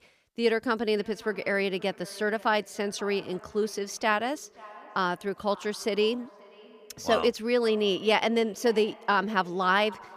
theater company in the Pittsburgh area to get the certified sensory inclusive status uh, through Culture City, wow. so it's really neat. Yeah, and then so they um, have live